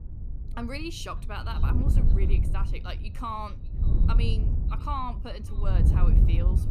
i'm really shocked about that but i'm also really ecstatic like you can't i mean i can't put into words how it feels